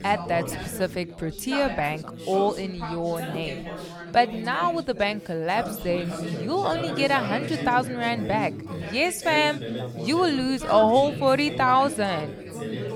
at that specific protea bank all in your name. But now with the bank collapsing, you'll only get 100,000 rand back. Yes, fam, you will lose a whole 40,000.